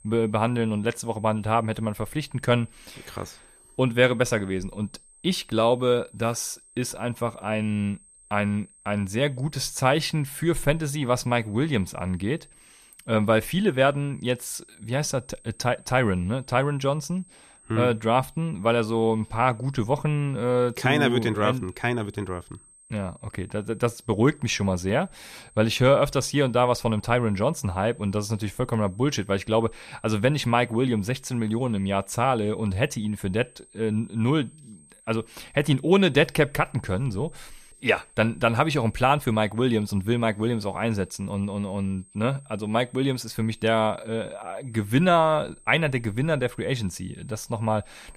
be- behandeln und letzte Woche behandelt haben, hätte man verpflichten können. Krass. Und wäre besser gewesen. Und ich glaube, das ist einfach ein ein, ein sehr gutes Zeichen für Fantasy, was Mike Williams angeht. Äh, weil viele werden jetzt, wie heißt er, Tyron, Tyron Johnson hm. äh, draften, weil er so ein paar gute Wochen äh, keiner, wird ihn end- keiner wird den draften, keiner wird den draften. Ja, okay, das, das beruhigt mich schon mal sehr, weil ich höre öfters hier und da was von dem Tyron Johnson Hype und das ist natürlich vollkommener Bullshit, weil ich glaube, also wenn ich Mike Williams 16 Millionen im Jahr zahle und hätte ihn für Dead äh, null, also hätte ihn ohne Deadcap cutten können, so ja, dann dann habe ich auch einen Plan für Mike Williams und will Mike Williams auch einsetzen und und und ne, also Mike Williams ist für mich der äh, Gewinner, einer der Gewinner der Free Agency, das ist noch mal,